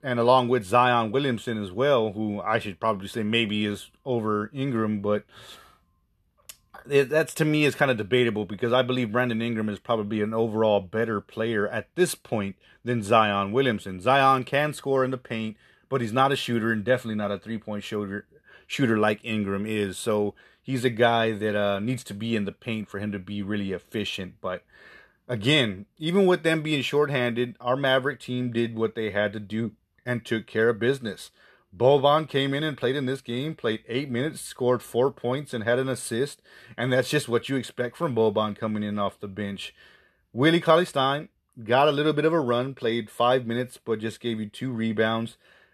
and along with Zion Williamson as well, who I should probably say maybe is over Ingram. But... It, that's to me is kind of debatable because I believe Brandon Ingram is probably an overall better player at this point than Zion Williamson. Zion can score in the paint, but he's not a shooter and definitely not a three point shooter, shooter like Ingram is. So he's a guy that uh needs to be in the paint for him to be really efficient. But again, even with them being shorthanded, our Maverick team did what they had to do and took care of business. Bobon came in and played in this game, played eight minutes, scored four points, and had an assist. And that's just what you expect from Bobon coming in off the bench. Willie Colleystein got a little bit of a run, played five minutes, but just gave you two rebounds.